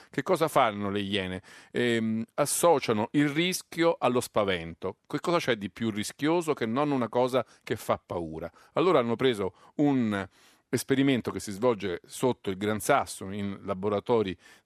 che cosa fanno le iene? Eh, associano il rischio allo spavento. Che cosa c'è di più rischioso che non una cosa che fa paura? Allora hanno preso un esperimento che si svolge sotto il Gran Sasso in laboratori